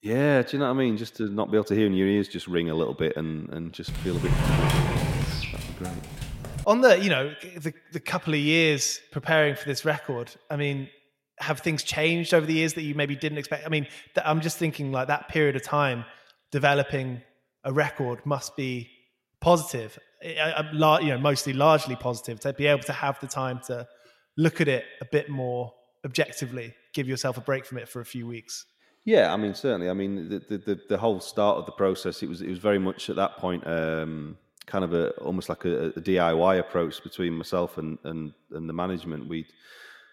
Yeah, do you know what I mean? Just to not be able to hear in your ears, just ring a little bit, and, and just feel a bit, a bit yeah. That's that'd be great. On the you know the the couple of years preparing for this record, I mean, have things changed over the years that you maybe didn't expect? I mean, th- I'm just thinking like that period of time developing a record must be positive you know mostly largely positive to be able to have the time to look at it a bit more objectively give yourself a break from it for a few weeks yeah i mean certainly i mean the the, the whole start of the process it was it was very much at that point um kind of a almost like a, a diy approach between myself and and, and the management We'd,